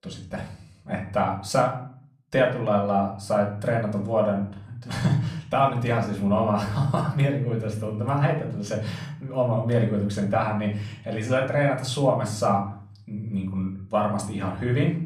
sitten, että sä tietyllä lailla sait treenata vuoden, tämä on nyt ihan siis mun oma mielikuvitustunto, mä heitän tällaisen oman mielikuvitukseni tähän, niin... eli sä sait treenata Suomessa niin kuin varmasti ihan hyvin